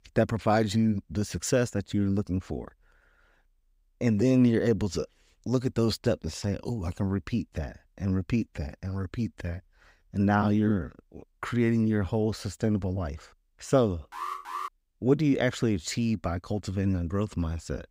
that provides you the success that you're looking for. And then you're able to look at those steps and say, oh, I can repeat that and repeat that and repeat that. And now you're creating your whole sustainable life. So, what do you actually achieve by cultivating a growth mindset?